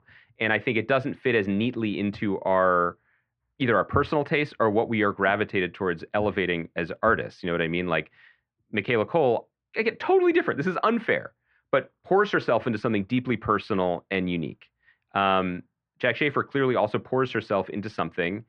And I think it doesn't fit as neatly into our either our personal tastes or what we are gravitated towards elevating as artists. You know what I mean? Like, Michaela Cole. Again, get totally different this is unfair but pours herself into something deeply personal and unique um, jack schafer clearly also pours herself into something